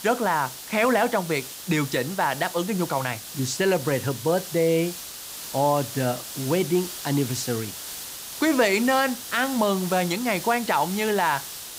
rất là khéo léo trong việc điều chỉnh và đáp ứng cái nhu cầu này. You celebrate her birthday or the wedding anniversary. Quý vị nên ăn mừng về những ngày quan trọng như là